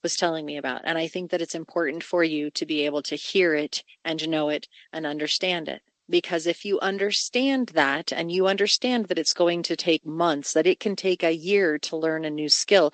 was telling me about. And I think that it's important for you to be able to hear it and to know it and understand it because if you understand that and you understand that it's going to take months that it can take a year to learn a new skill